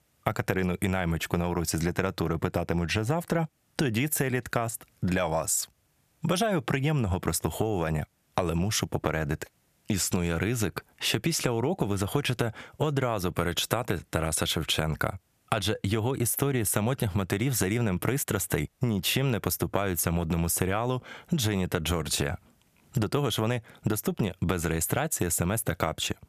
А Катерину і Наймочку на уроці з літератури питатимуть вже завтра? тоді цей літкаст для вас. Бажаю приємного прослуховування, але мушу попередити. Існує ризик, що після уроку ви захочете одразу перечитати Тараса Шевченка, адже його історії самотніх матерів за рівнем пристрастей нічим не поступаються модному серіалу Джині та Джорджія. До того ж, вони доступні без реєстрації СМС та Капчі.